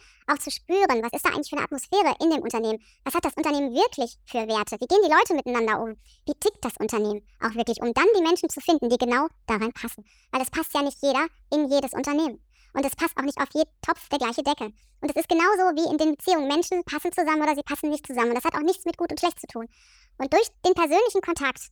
auch zu spüren, was ist da eigentlich für eine Atmosphäre in dem Unternehmen? Was hat das Unternehmen wirklich für Werte? Wie gehen die Leute miteinander um, wie tickt das Unternehmen auch wirklich, um dann die Menschen zu finden, die genau daran passen, weil es passt ja nicht jeder in jedes Unternehmen. und es passt auch nicht auf jeden Topf der gleiche Decke. Und es ist genauso wie in den Beziehungen. Menschen passen zusammen oder sie passen nicht zusammen. Und das hat auch nichts mit Gut und Schlecht zu tun. Und durch den persönlichen Kontakt,